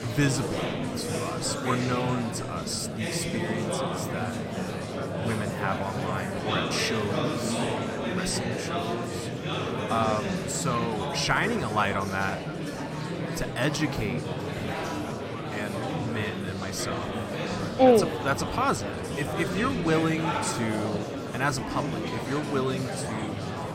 visible to us or known to us the experiences that women have online or at shows or wrestling shows um so shining a light on that to educate people and men and myself that's a, that's a positive if if you're willing to and as a public if you're willing to